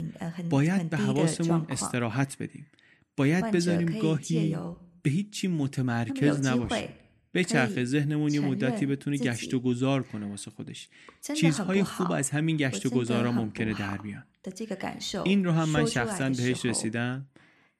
باید به حواسمون استراحت بدیم باید بذاریم گاهی به هیچی متمرکز نباشیم به چرخه ذهنمون یه مدتی بتونه گشت و گذار کنه واسه خودش چیزهای خوب از همین گشت و گذارا ممکنه دربیان. این رو هم من شخصا بهش رسیدم